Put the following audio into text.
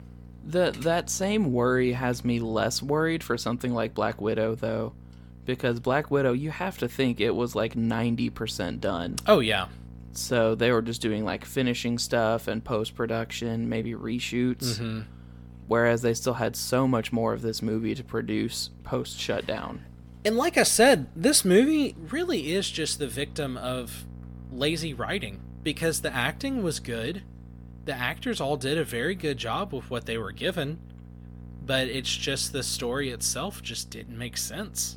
That that same worry has me less worried for something like black widow though because black widow you have to think it was like 90% done oh yeah so they were just doing like finishing stuff and post production maybe reshoots mhm whereas they still had so much more of this movie to produce post-shutdown. and like i said this movie really is just the victim of lazy writing because the acting was good the actors all did a very good job with what they were given but it's just the story itself just didn't make sense.